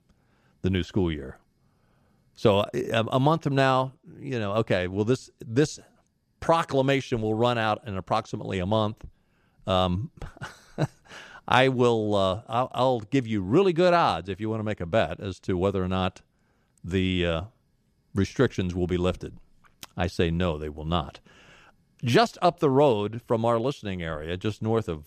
the new school year. So, a, a month from now, you know, okay, well, this this proclamation will run out in approximately a month. Um, I will, uh, I'll, I'll give you really good odds if you want to make a bet as to whether or not. The uh, restrictions will be lifted. I say no, they will not. Just up the road from our listening area, just north of